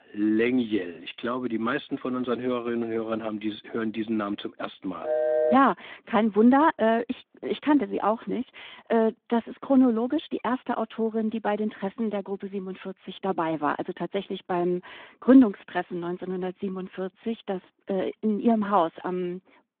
Ich glaube, die meisten von unseren Hörerinnen und Hörern haben dies, hören diesen Namen zum ersten Mal. Ja, kein Wunder. Ich, ich kannte sie auch nicht. Das ist chronologisch die erste Autorin, die bei den Treffen der Gruppe 47 dabei war. Also tatsächlich beim Gründungstreffen 1947, das in ihrem Haus am